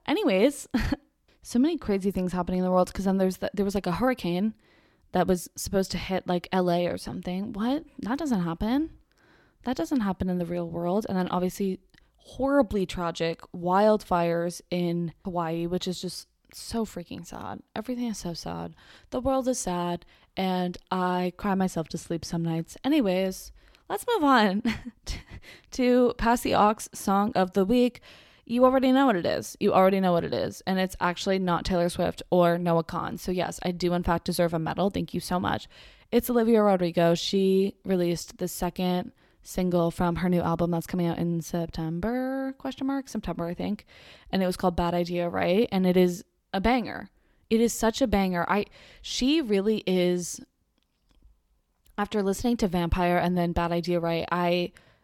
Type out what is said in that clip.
Anyways, so many crazy things happening in the world. Because then there's the- there was like a hurricane that was supposed to hit like LA or something. What? That doesn't happen. That doesn't happen in the real world. And then, obviously, horribly tragic wildfires in Hawaii, which is just so freaking sad. Everything is so sad. The world is sad. And I cry myself to sleep some nights. Anyways, let's move on to Pass the Ox Song of the Week. You already know what it is. You already know what it is. And it's actually not Taylor Swift or Noah Kahn. So, yes, I do, in fact, deserve a medal. Thank you so much. It's Olivia Rodrigo. She released the second. Single from her new album that's coming out in September? Question mark, September, I think. And it was called Bad Idea Right. And it is a banger. It is such a banger. I, she really is. After listening to Vampire and then Bad Idea Right, I